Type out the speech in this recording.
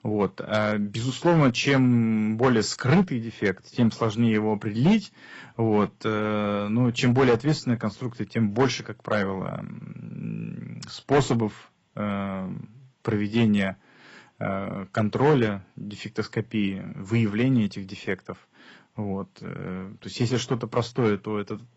Вот а, безусловно, чем более скрытый дефект, тем сложнее его определить. Вот, э, но ну, чем более ответственная конструкция, тем больше, как правило, способов э, проведения контроля дефектоскопии, выявления этих дефектов. Вот. То есть, если что-то простое, то это